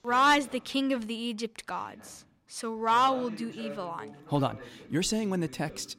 is the king of the Egypt gods, so Ra will do evil on you. Hold on. You're saying when the text